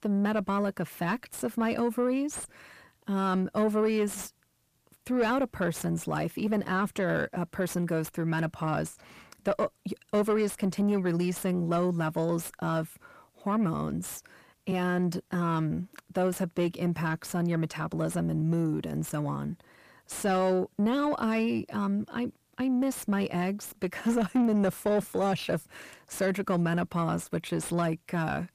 the metabolic effects of my ovaries. Um, ovaries, throughout a person's life, even after a person goes through menopause, the o- ovaries continue releasing low levels of hormones and um, those have big impacts on your metabolism and mood and so on so now I, um, I I miss my eggs because I'm in the full flush of surgical menopause which is like uh,